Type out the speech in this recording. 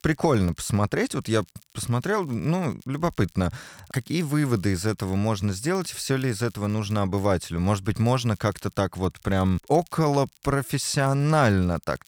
прикольно посмотреть. Вот я посмотрел, ну, любопытно. Какие выводы из этого можно сделать? Все ли из этого нужно обывателю? Может быть, можно как-то так вот прям около профессионально так